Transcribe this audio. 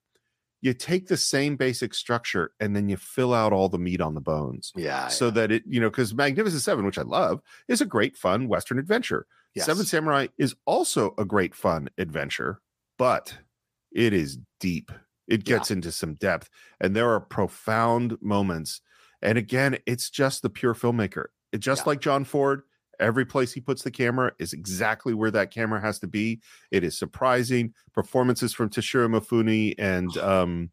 you take the same basic structure and then you fill out all the meat on the bones yeah so yeah. that it you know cuz magnificent 7 which i love is a great fun western adventure yes. seven samurai is also a great fun adventure but it is deep it gets yeah. into some depth and there are profound moments and again it's just the pure filmmaker it's just yeah. like john ford every place he puts the camera is exactly where that camera has to be it is surprising performances from tashira mifune and um